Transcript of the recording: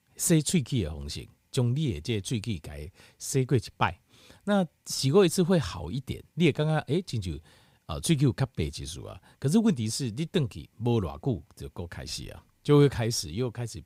，洗喙齿诶方式，将你诶这喙齿改洗过一摆，那洗过一次会好一点。你刚刚诶，真就啊，喙、呃、齿有较白几撮啊。可是问题是，你等起无偌久就又开始啊，就会开始又开始